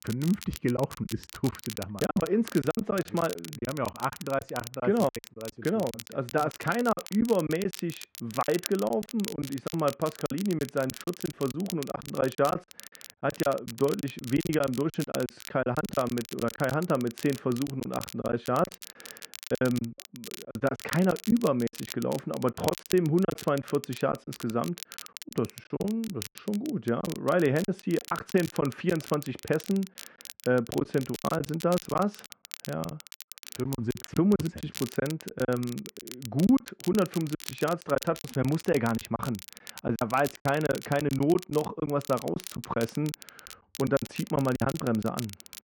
Vernünftig gelaufen ist, durfte da mal. Ja, aber auf. insgesamt sage ich mal. Die haben ja auch 38, 38 genau, 36, 36. Genau. Also da ist keiner übermäßig weit gelaufen und ich sag mal, Pascalini mit seinen 14 Versuchen und 38 charts hat ja deutlich weniger im Durchschnitt als Kyle Hunter mit oder Kai Hunter mit 10 Versuchen und 38 charts Also da ist keiner übermäßig gelaufen, aber trotzdem 142 Yards insgesamt. Das ist schon, das ist schon gut, ja. Riley Hennessy, 18 von 24 Pässen, äh, Prozentual sind das was? Ja, 75. 75 Prozent. Ähm, gut, 175 yards, drei Touchdowns mehr musste er gar nicht machen. Also da war jetzt keine, keine Not, noch irgendwas daraus zu pressen. Und dann zieht man mal die Handbremse an.